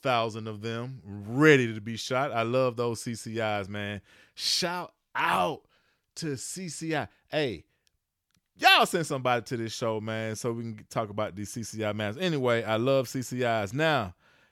of them ready to be shot. I love those CCIs, man. Shout out to CCI. Hey, y'all send somebody to this show, man, so we can talk about these CCI mass. Anyway, I love CCIs. Now,